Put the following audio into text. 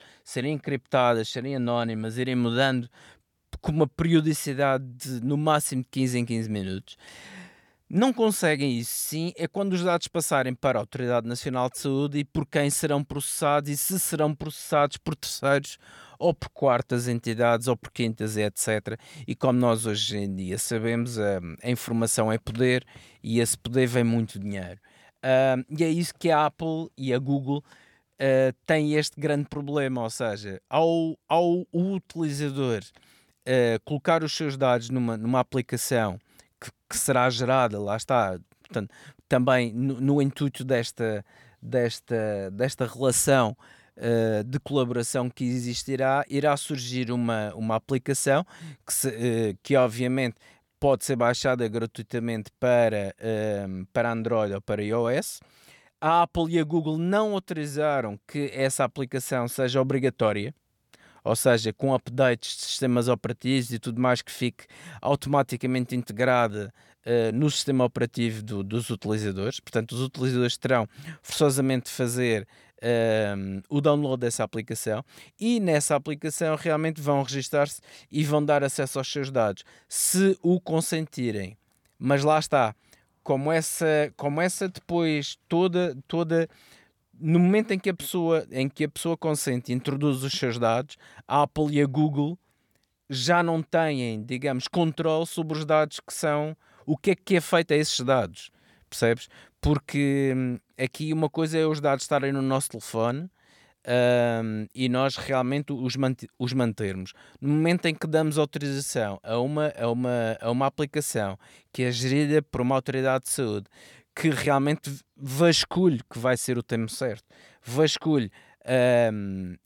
serem encriptadas, serem anónimas, irem mudando com uma periodicidade de, no máximo de 15 em 15 minutos. Não conseguem isso sim, é quando os dados passarem para a Autoridade Nacional de Saúde e por quem serão processados e se serão processados por terceiros ou por quartas entidades ou por quintas, etc. E como nós hoje em dia sabemos, a informação é poder e esse poder vem muito dinheiro. E é isso que a Apple e a Google têm este grande problema. Ou seja, ao, ao o utilizador colocar os seus dados numa, numa aplicação. Que será gerada, lá está. Portanto, também no, no intuito desta, desta, desta relação uh, de colaboração que existirá, irá surgir uma, uma aplicação que, se, uh, que, obviamente, pode ser baixada gratuitamente para, uh, para Android ou para iOS. A Apple e a Google não autorizaram que essa aplicação seja obrigatória. Ou seja, com updates de sistemas operativos e tudo mais que fique automaticamente integrada uh, no sistema operativo do, dos utilizadores. Portanto, os utilizadores terão forçosamente fazer uh, o download dessa aplicação e nessa aplicação realmente vão registrar-se e vão dar acesso aos seus dados se o consentirem. Mas lá está, como essa depois toda. toda no momento em que a pessoa, em que a pessoa consente e introduz os seus dados, a Apple e a Google já não têm, digamos, controle sobre os dados que são. O que é que é feito a esses dados? Percebes? Porque aqui uma coisa é os dados estarem no nosso telefone. Um, e nós realmente os, manti- os mantermos. No momento em que damos autorização a uma, a, uma, a uma aplicação que é gerida por uma autoridade de saúde, que realmente vasculhe que vai ser o tempo certo, vasculhe um,